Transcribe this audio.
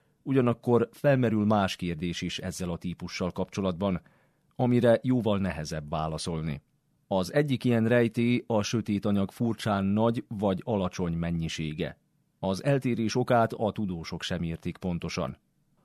Ugyanakkor felmerül más kérdés is ezzel a típussal kapcsolatban, amire jóval nehezebb válaszolni. Az egyik ilyen rejté a sötét anyag furcsán nagy vagy alacsony mennyisége. Az eltérés okát a tudósok sem értik pontosan.